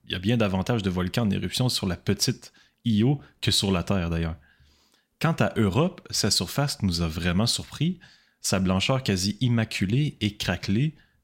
y a bien davantage de volcans en éruption sur la petite Io que sur la Terre, d'ailleurs. Quant à Europe, sa surface nous a vraiment surpris. Sa blancheur quasi immaculée et craquelée